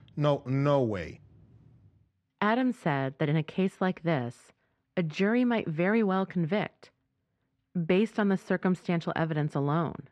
No, no way. Adam said that in a case like this, a jury might very well convict based on the circumstantial evidence alone.